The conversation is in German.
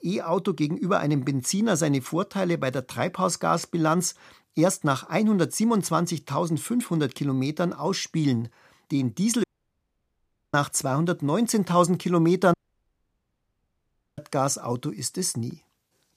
E-Auto gegenüber einem Benziner seine Vorteile bei der Treibhausgasbilanz erst nach 127.500 Kilometern ausspielen, den Diesel nach 219.000 Kilometern Erdgasauto ist es nie.